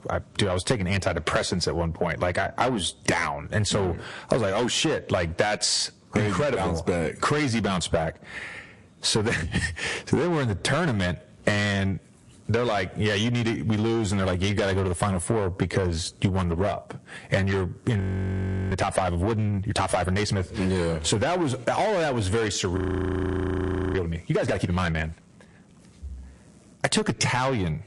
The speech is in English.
I, dude, I was taking antidepressants at one point. Like, I, I was down, and so mm-hmm. I was like, oh shit, like that's crazy incredible, bounce back. crazy bounce back. So then so they we're in the tournament and they're like, yeah, you need to, we lose. And they're like, yeah, you gotta go to the final four because you won the RUP. And you're in the top five of Wooden, your top five for Naismith. Yeah. So that was, all of that was very surreal to me. You guys gotta keep in mind, man. I took Italian